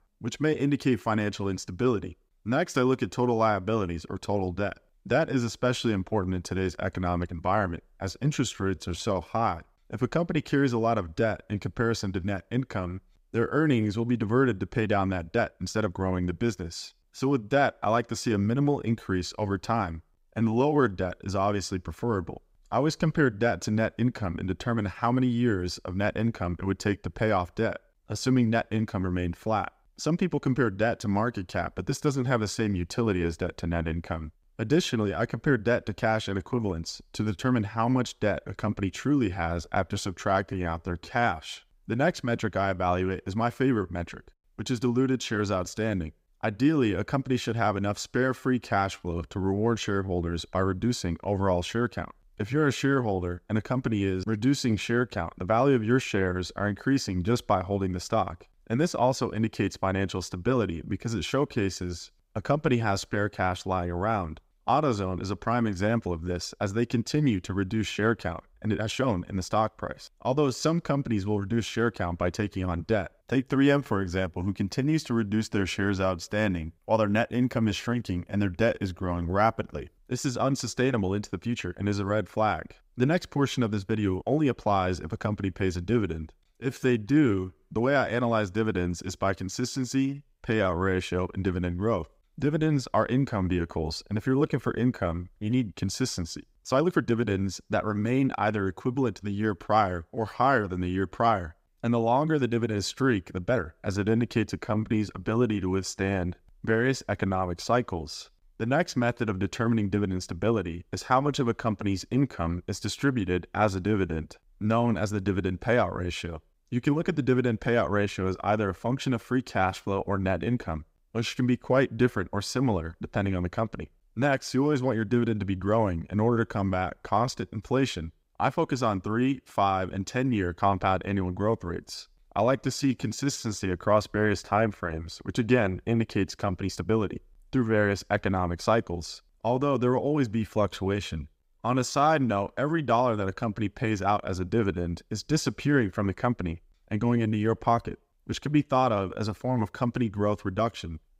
which may indicate financial instability next i look at total liabilities or total debt that is especially important in today's economic environment as interest rates are so high if a company carries a lot of debt in comparison to net income their earnings will be diverted to pay down that debt instead of growing the business so with debt i like to see a minimal increase over time and lower debt is obviously preferable i always compare debt to net income and determine how many years of net income it would take to pay off debt assuming net income remained flat some people compare debt to market cap but this doesn't have the same utility as debt to net income Additionally, I compare debt to cash and equivalents to determine how much debt a company truly has after subtracting out their cash. The next metric I evaluate is my favorite metric, which is diluted shares outstanding. Ideally, a company should have enough spare free cash flow to reward shareholders by reducing overall share count. If you're a shareholder and a company is reducing share count, the value of your shares are increasing just by holding the stock. And this also indicates financial stability because it showcases a company has spare cash lying around. AutoZone is a prime example of this as they continue to reduce share count, and it has shown in the stock price. Although some companies will reduce share count by taking on debt. Take 3M, for example, who continues to reduce their shares outstanding while their net income is shrinking and their debt is growing rapidly. This is unsustainable into the future and is a red flag. The next portion of this video only applies if a company pays a dividend. If they do, the way I analyze dividends is by consistency, payout ratio, and dividend growth. Dividends are income vehicles, and if you're looking for income, you need consistency. So I look for dividends that remain either equivalent to the year prior or higher than the year prior. And the longer the dividend streak, the better, as it indicates a company's ability to withstand various economic cycles. The next method of determining dividend stability is how much of a company's income is distributed as a dividend, known as the dividend payout ratio. You can look at the dividend payout ratio as either a function of free cash flow or net income which can be quite different or similar depending on the company. Next, you always want your dividend to be growing in order to combat constant inflation. I focus on 3, 5, and 10-year compound annual growth rates. I like to see consistency across various time frames, which again indicates company stability through various economic cycles, although there will always be fluctuation. On a side note, every dollar that a company pays out as a dividend is disappearing from the company and going into your pocket, which can be thought of as a form of company growth reduction.